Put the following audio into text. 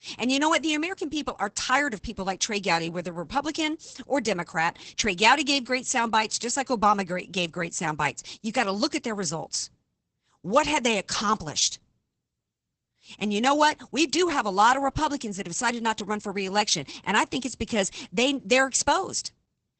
And you know what? The American people are tired of people like Trey Gowdy, whether Republican or Democrat. Trey Gowdy gave great sound bites, just like Obama gave great sound bites. You got to look at their results. What have they accomplished? And you know what? We do have a lot of Republicans that have decided not to run for re-election, and I think it's because they they're exposed.